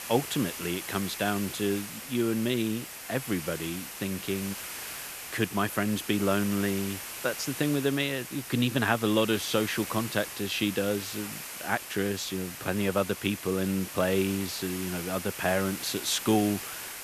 Ultimately, it comes down to you and me, everybody thinking, "Could my friends be lonely?" That's the thing with Amir. You can even have a lot of social contact as she does, actress, you know plenty of other people in plays, you know, other parents at school.